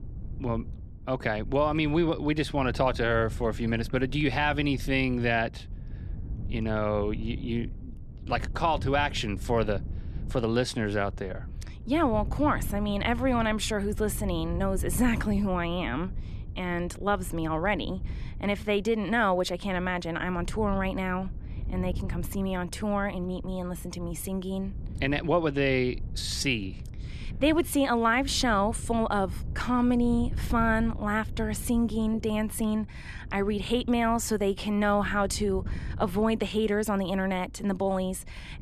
Okay. Well, I mean, we we just want to talk to her for a few minutes, but do you have anything that you know, you, you like a call to action for the for the listeners out there? Yeah, well, of course. I mean, everyone, I'm sure who's listening knows exactly who I am and loves me already. And if they didn't know, which I can't imagine, I'm on tour right now and they can come see me on tour and meet me and listen to me singing. And what would they see? They would see a live show full of comedy, fun, laughter, singing, dancing. I read hate mail so they can know how to avoid the haters on the internet and the bullies.